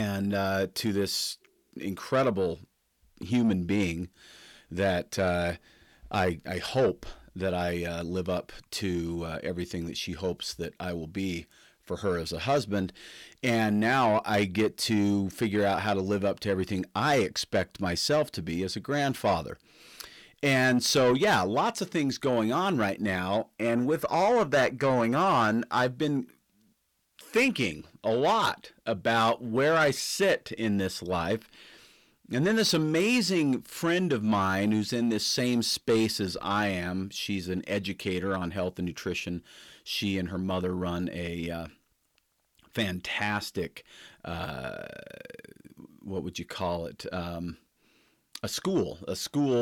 uh, to this incredible human being that uh, I, I hope that I uh, live up to uh, everything that she hopes that I will be. Her as a husband. And now I get to figure out how to live up to everything I expect myself to be as a grandfather. And so, yeah, lots of things going on right now. And with all of that going on, I've been thinking a lot about where I sit in this life. And then this amazing friend of mine who's in this same space as I am, she's an educator on health and nutrition. She and her mother run a uh, Fantastic, uh, what would you call it? Um, a school, a school